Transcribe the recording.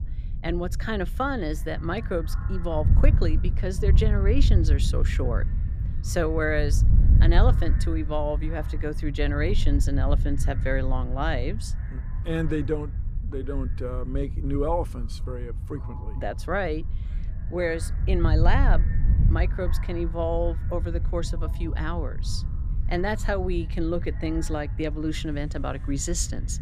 And what's kind of fun is that microbes evolve quickly because their generations are so short. So, whereas an elephant to evolve, you have to go through generations, and elephants have very long lives. And they don't. They don't uh, make new elephants very frequently. That's right. Whereas in my lab, microbes can evolve over the course of a few hours. And that's how we can look at things like the evolution of antibiotic resistance